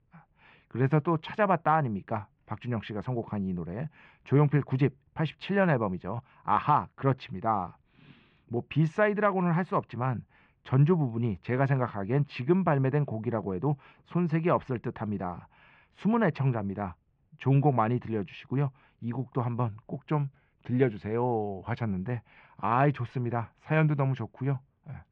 그래서 또 찾아봤다 아닙니까? 박준영 씨가 선곡한 이 노래 조용필 9집, 87년 앨범이죠. 아하, 그렇습니다. 뭐 비사이드라고는 할수 없지만 전주 부분이 제가 생각하기엔 지금 발매된 곡이라고 해도 손색이 없을 듯합니다 숨은 애청자입니다 좋은 곡 많이 들려주시고요 이 곡도 한번 꼭좀 들려주세요 하셨는데 아이 좋습니다 사연도 너무 좋고요